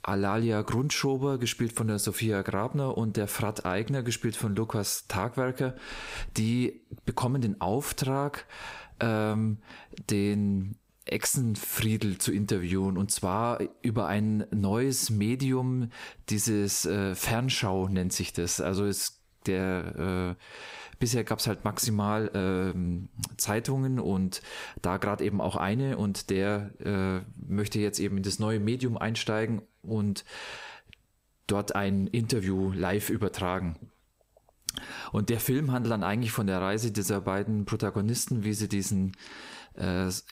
Alalia Grundschober, gespielt von der Sophia Grabner und der Frat Eigner, gespielt von Lukas Tagwerker, die bekommen den Auftrag, ähm, den Exenfriedel zu interviewen und zwar über ein neues Medium, dieses äh, Fernschau nennt sich das. Also es, der, äh, bisher gab es halt maximal äh, Zeitungen und da gerade eben auch eine und der äh, möchte jetzt eben in das neue Medium einsteigen und dort ein Interview live übertragen. Und der Film handelt dann eigentlich von der Reise dieser beiden Protagonisten, wie sie diesen